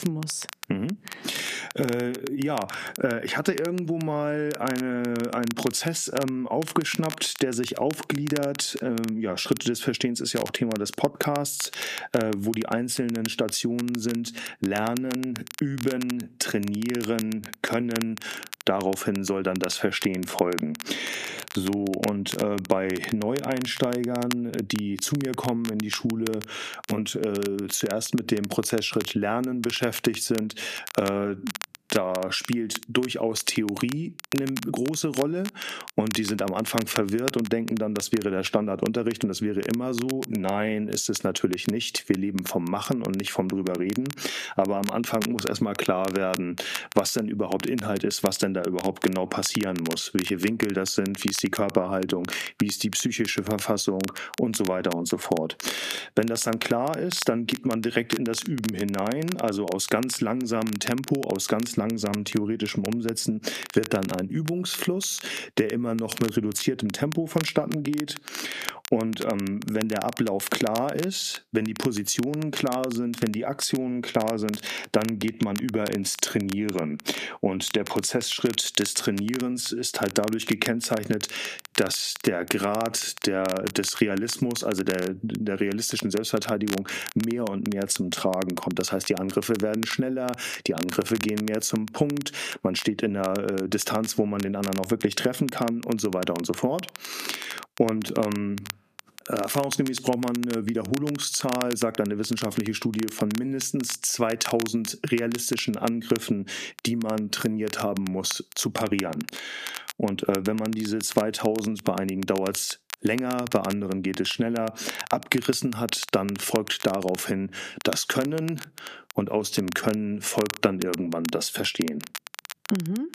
muss. Mhm. Äh, ja, ich hatte irgendwo mal eine, einen Prozess ähm, aufgeschnappt, der sich aufgliedert. Ähm, ja, Schritte des Verstehens ist ja auch Thema des Podcasts, äh, wo die einzelnen Stationen sind. Lernen, üben, trainieren, können, daraufhin soll dann das Verstehen folgen. So, und äh, bei Neueinsteigern, die zu mir kommen in die Schule und äh, zuerst mit dem Prozessschritt Lernen beschäftigt sind, äh, da spielt durchaus Theorie eine große Rolle. Und die sind am Anfang verwirrt und denken dann, das wäre der Standardunterricht und das wäre immer so. Nein, ist es natürlich nicht. Wir leben vom Machen und nicht vom Drüberreden. Aber am Anfang muss erstmal klar werden, was denn überhaupt Inhalt ist, was denn da überhaupt genau passieren muss. Welche Winkel das sind, wie ist die Körperhaltung, wie ist die psychische Verfassung und so weiter und so fort. Wenn das dann klar ist, dann geht man direkt in das Üben hinein. Also aus ganz langsamem Tempo, aus ganz langsamem theoretischem Umsetzen wird dann ein Übungsfluss, der immer noch mit reduziertem Tempo vonstatten geht und ähm, wenn der Ablauf klar ist, wenn die Positionen klar sind, wenn die Aktionen klar sind, dann geht man über ins trainieren und der Prozessschritt des trainierens ist halt dadurch gekennzeichnet dass der Grad der, des Realismus, also der, der realistischen Selbstverteidigung, mehr und mehr zum Tragen kommt. Das heißt, die Angriffe werden schneller, die Angriffe gehen mehr zum Punkt, man steht in der äh, Distanz, wo man den anderen auch wirklich treffen kann und so weiter und so fort. Und ähm, erfahrungsgemäß braucht man eine Wiederholungszahl, sagt eine wissenschaftliche Studie, von mindestens 2000 realistischen Angriffen, die man trainiert haben muss, zu parieren. Und äh, wenn man diese 2000, bei einigen dauert es länger, bei anderen geht es schneller, abgerissen hat, dann folgt daraufhin das Können und aus dem Können folgt dann irgendwann das Verstehen. Mhm.